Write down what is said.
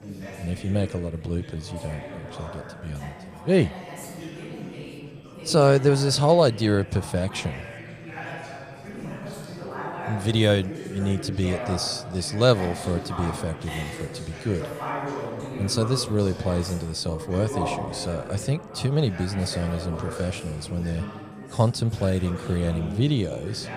and if you make a lot of bloopers you don't actually get to be on the TV so there was this whole idea of perfection. In video, you need to be at this this level for it to be effective and for it to be good. And so this really plays into the self-worth issue. So I think too many business owners and professionals, when they're contemplating creating videos,